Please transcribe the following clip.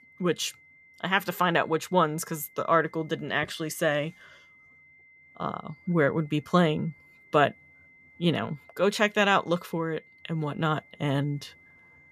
which. I have to find out which ones because the article didn't actually say uh, where it would be playing. But, you know, go check that out, look for it and whatnot. And